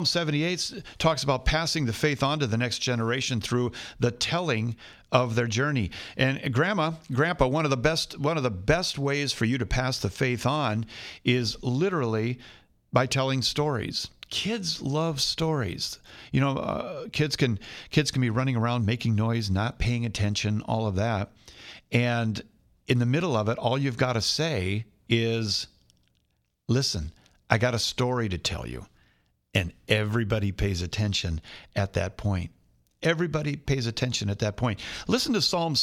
seventy eight talks about passing the faith on to the next generation through the telling of their journey. And Grandma, Grandpa, one of the best one of the best ways for you to pass the faith on is literally. By telling stories, kids love stories. You know, uh, kids can kids can be running around, making noise, not paying attention, all of that. And in the middle of it, all you've got to say is, "Listen, I got a story to tell you," and everybody pays attention at that point. Everybody pays attention at that point. Listen to Psalm